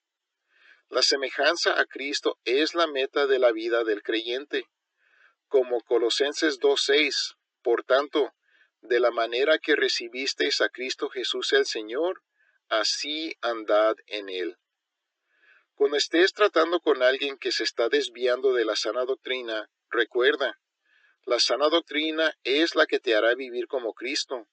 La semejanza a Cristo es la meta de la vida del creyente. Como Colosenses 2.6, por tanto, de la manera que recibisteis a Cristo Jesús el Señor, así andad en él. Cuando estés tratando con alguien que se está desviando de la sana doctrina, recuerda, la sana doctrina es la que te hará vivir como Cristo.